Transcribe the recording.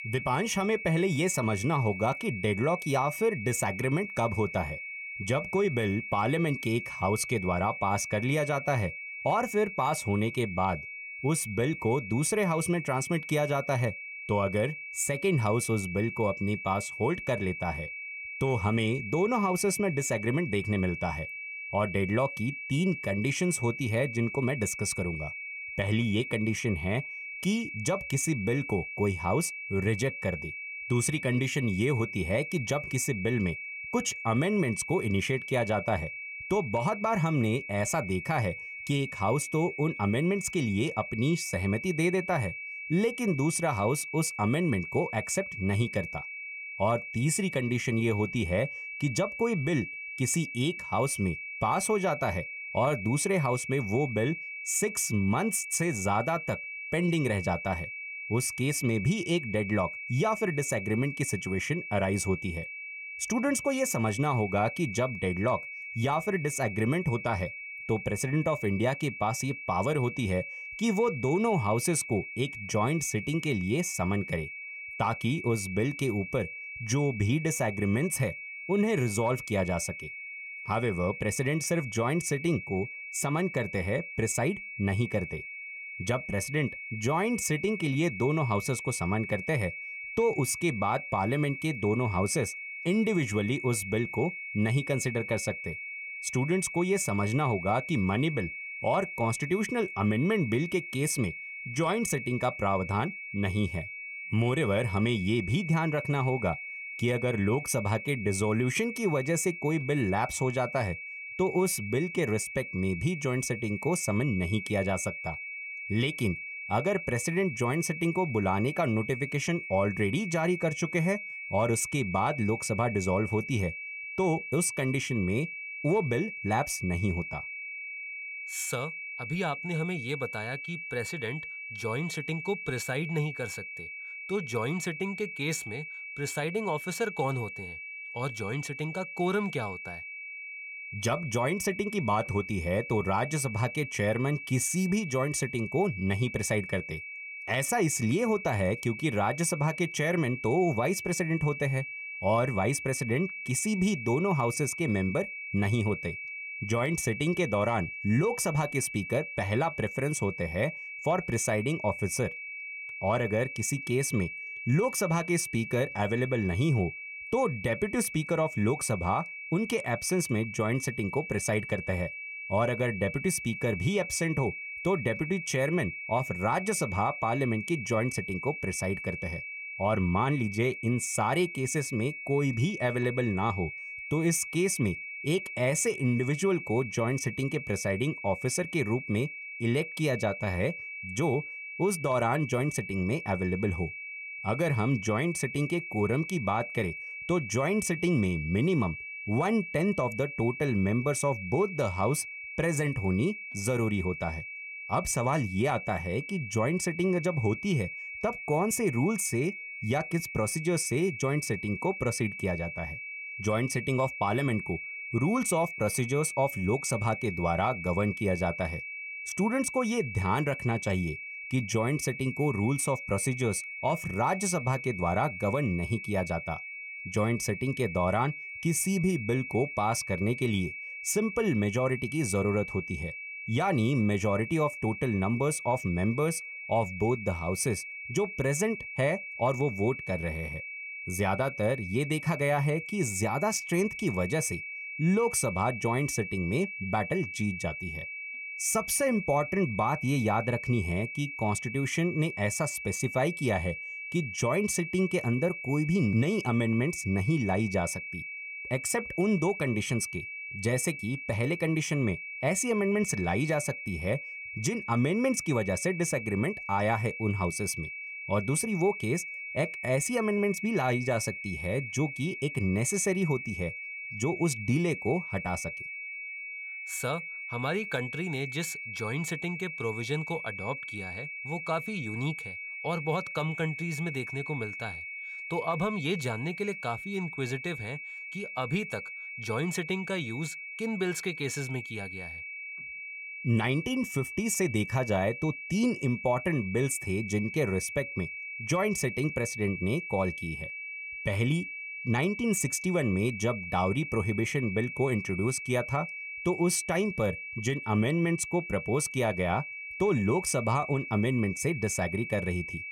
दीपांश हमें पहले यह समझना होगा कि डेडलॉक या फिर डिसएग्रीमेंट कब होता है जब कोई बिल पार्लियामेंट के एक हाउस के द्वारा पास कर लिया जाता है और फिर पास होने के बाद उस बिल को दूसरे हाउस में ट्रांसमिट किया जाता है तो अगर सेकेंड हाउस उस बिल को अपने पास होल्ड कर लेता है तो हमें दोनों हाउसेस में डिसएग्रीमेंट देखने मिलता है और डेडलॉक की तीन कंडीशन होती है जिनको मैं डिस्कस करूंगा पहली ये कंडीशन है कि जब किसी बिल को कोई हाउस रिजेक्ट कर दे दूसरी कंडीशन ये होती है कि जब किसी बिल में कुछ अमेंडमेंट्स को इनिशिएट किया जाता है तो बहुत बार हमने ऐसा देखा है कि एक हाउस तो उन अमेंडमेंट्स के लिए अपनी सहमति दे देता है लेकिन दूसरा हाउस उस अमेंडमेंट को एक्सेप्ट नहीं करता और तीसरी कंडीशन ये होती है कि जब कोई बिल किसी एक हाउस में पास हो जाता है और दूसरे हाउस में वो बिल सिक्स से ज्यादा अराइज होती है स्टूडेंट्स को यह समझना होगा कि जब डेडलॉक या फिर डिसएग्रीमेंट होता है तो प्रेसिडेंट ऑफ इंडिया के पास ये पावर होती है कि वो दोनों हाउसेस को एक ज्वाइंट सिटिंग के लिए समन करे ताकि उस बिल के ऊपर जो भी डिसएग्रीमेंट्स है उन्हें रिजोल्व किया जा सके हवे वह प्रेसिडेंट सिर्फ ज्वाइंट सिटिंग को समन करते हैं प्रिसाइड नहीं करते जब प्रेसिडेंट ज्वाइंट सिटिंग के लिए दोनों हाउसेस को समन करते हैं तो उसके बाद पार्लियामेंट के दोनों हाउसेस इंडिविजुअली उस बिल को नहीं कंसिडर कर सकते स्टूडेंट्स को यह समझना होगा कि मनी बिल और कॉन्स्टिट्यूशनल अमेंडमेंट बिल के केस में ज्वाइंट सिटिंग का प्रावधान नहीं है मोरेवर हमें यह भी ध्यान रखना होगा कि अगर लोकसभा के डिसोल्यूशन की वजह से कोई बिल लैप्स हो जाता है तो उस बिल के रिस्पेक्ट में भी ज्वाइंट को समन नहीं किया जा सकता लेकिन अगर प्रेसिडेंट ज्वाइंट सेटिंग को बुलाने का नोटिफिकेशन ऑलरेडी जारी कर चुके हैं और उसके बाद लोकसभा डिसॉल्व होती है तो उस कंडीशन में वो बिल लैप्स नहीं होता सर अभी आपने हमें यह बताया कि प्रेसिडेंट ज्वाइंट सेटिंग को प्रिसाइड नहीं कर सकते तो ज्वाइंट सिटिंग केस के में प्रिडिंग ऑफिसर कौन होते हैं और का कोरम क्या होता है? जब ज्वाइंट सिटिंग की बात होती है तो राज्यसभा के चेयरमैन तो वाइस प्रेसिडेंट होते हैं और वाइस प्रेसिडेंट किसी भी दोनों हाउसेस के मेंबर नहीं होतेसभा के, के स्पीकर पहला प्रेफरेंस होते हैं फॉर प्रिसाइडिंग ऑफिसर और अगर किसी केस में लोकसभा के स्पीकर अवेलेबल नहीं हो तो डेप्यूटी स्पीकर ऑफ लोकसभा उनके एब्सेंस में ज्वाइंट सिटिंग को प्रिसाइड करता है और अगर डेप्यूटी स्पीकर भी एबसेंट हो तो deputy chairman of Rajya Sabha parliament की ज्वाइंट सिटिंग को प्रिसाइड करते हैं और मान लीजिए इन सारे केसेस में कोई भी अवेलेबल ना हो तो इस केस में एक ऐसे इंडिविजुअल को ज्वाइंट सिटिंग के प्रिसाइडिंग ऑफिसर के रूप में इलेक्ट किया जाता है जो उस दौरान में अवेलेबल हो अगर हम सेटिंग के कोरम की बात करें, तो में मिनिमम ऑफ़ से, से या किस प्रोसीजर से ज्वाइंट सेटिंग को प्रोसीड किया जाता है को of of लोकसभा के द्वारा गवर्न किया जाता है स्टूडेंट्स को यह ध्यान रखना चाहिए कि ज्वाइंट सेटिंग को rules of procedures of Rajya Sabha के द्वारा गवर्न नहीं किया जाता ज्वाइंट सेटिंग के दौरान किसी भी बिल को पास करने के लिए सिंपल मेजोरिटी की जरूरत होती है यानी majority of total numbers of members of both the houses जो प्रेजेंट है और वो वोट कर रहे हैं ज्यादातर ये देखा गया है कि ज्यादा स्ट्रेंथ की वजह से लोकसभा ज्वाइंट सेटिंग में बैटल जीत जाती है सबसे इंपॉर्टेंट बात यह याद रखनी है कि कॉन्स्टिट्यूशन ने ऐसा स्पेसिफाई किया है कि जॉइंट सिटिंग के अंदर कोई भी नई अमेंडमेंट्स नहीं लाई जा सकती एक्सेप्ट उन दो कंडीशन के जैसे कि पहले कंडीशन में ऐसी अमेंडमेंट्स लाई जा सकती है जिन अमेंडमेंट्स की वजह से डिसएग्रीमेंट आया है उन हाउसेस में और दूसरी वो केस एक ऐसी अमेंडमेंट्स भी लाई जा सकती है जो कि एक नेसेसरी होती है जो उस डीले को हटा सके स हमारी कंट्री ने जिस जॉइंट सिटिंग के प्रोविजन को अडॉप्ट किया है वो काफी यूनिक है और बहुत कम कंट्रीज में देखने को मिलता है तो अब हम ये जानने के लिए काफी हैं कि अभी तक जॉइंट सिटिंग का यूज किन बिल्स के केसेस में किया गया है 1950 से देखा जाए तो तीन इंपॉर्टेंट बिल्स थे जिनके रिस्पेक्ट में ज्वाइंट प्रेसिडेंट ने कॉल की है पहली 1961 में जब डाउरी प्रोहिबिशन बिल को इंट्रोड्यूस किया था तो उस टाइम पर जिन अमेंडमेंट्स को प्रपोज किया गया तो लोकसभा उन अमेंडमेंट से डिसएग्री कर रही थी